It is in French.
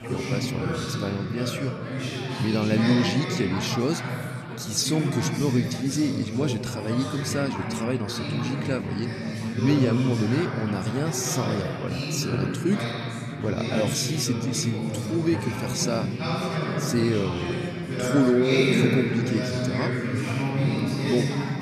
pas sur la même expérience, bien sûr. Mais dans la logique, il y a des choses qui sont... que je peux réutiliser. Et moi, j'ai travaillé comme ça. Je travaille dans cette logique-là, vous voyez Mais il y a un moment donné, on n'a rien sans rien. Voilà. C'est un truc... Voilà. Alors si c'est si vous trouvez que faire ça, c'est euh, trop long, trop compliqué, etc. Bon.